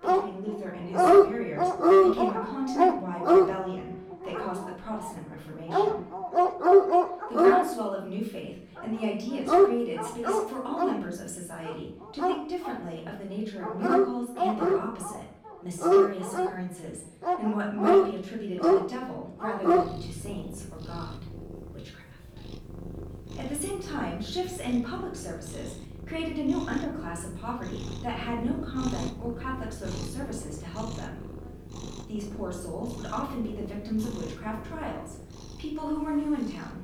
between Luther and his superiors became a continent wide rebellion that caused the Protestant Reformation. The groundswell of new faith and the ideas created space for all members of society to think differently of the nature of miracles and their opposite. Mysterious occurrences, and what might be attributed to the devil rather than to saints or God-witchcraft. At the same time, shifts in public services created a new underclass of poverty that had no convent or Catholic social services to help them. These poor souls would often be the victims of witchcraft trials-people who were new in town,